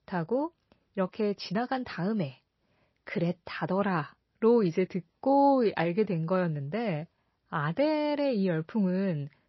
이렇게 지나간 다음에, 그래, 다더라, 로 이제 듣고 알게 된 거였는데, 아델의 이 열풍은